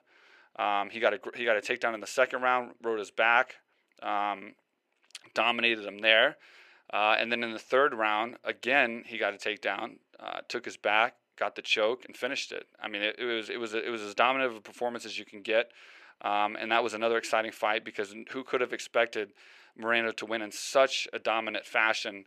Um, he got a he got a takedown in the second round, rode his back, um, dominated him there, uh, and then in the third round again he got a takedown, uh, took his back, got the choke, and finished it. I mean it, it was it was it was as dominant of a performance as you can get, um, and that was another exciting fight because who could have expected Miranda to win in such a dominant fashion